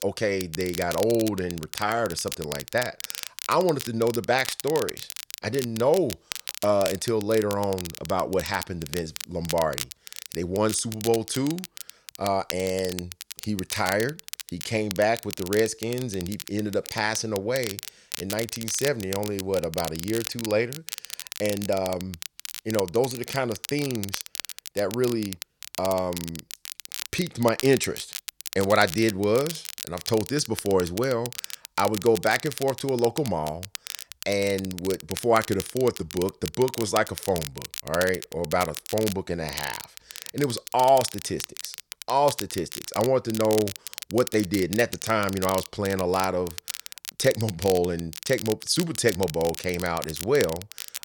okay, they got old and retired or something like that. I wanted to know the backstories. I didn't know uh until later on about what happened to Vince Lombardi they won super bowl 2 uh, and he retired he came back with the redskins and he ended up passing away in 1970 only what about a year or two later and um, you know those are the kind of things that really um, piqued my interest and what i did was and i've told this before as well i would go back and forth to a local mall and what before I could afford the book, the book was like a phone book, all right, or about a phone book and a half. And it was all statistics, all statistics. I wanted to know what they did. And at the time, you know, I was playing a lot of Tecmo Bowl, and Tecmo Super Tecmo Bowl came out as well